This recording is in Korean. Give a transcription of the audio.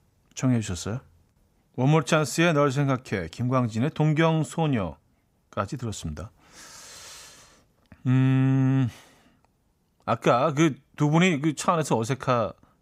청해주셨어요. 원몰찬스에널 생각해 김광진의 동경소녀까지 들었습니다. 음. 아까 그두 분이 그차 안에서